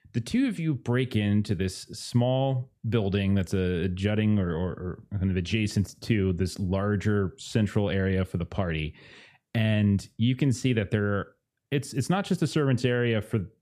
the two of you break into this small building that's a jutting or, or, or kind of adjacent to this larger central area for the party, and you can see that there. Are, it's, it's not just a servants' area for